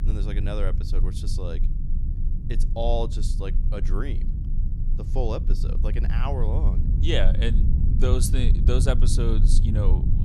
then there's like another episode where it's just like, it's all just like a dream full episode like an hour long yeah and those things those episodes you know